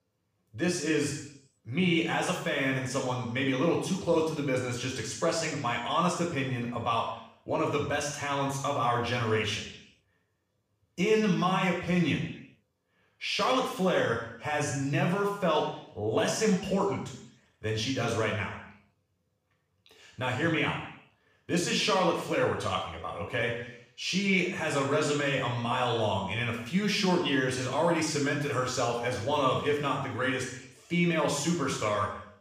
This is me as a fan and someone maybe a little too close to the business, just expressing my honest opinion about one of the best talents of our generation. In my opinion, Charlotte Flair has never felt less important than she does right now. Now, hear me out. This is Charlotte Flair we're talking about, okay? She has a resume a mile long, and in a few short years has already cemented herself as one of, if not the greatest, female superstar